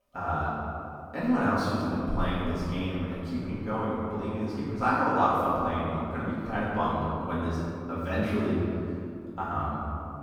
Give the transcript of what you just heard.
anyone else who's been playing this game and keeping it going and believing this game because i have a lot of fun playing and i'm going to be kind of bummed when this eventually um,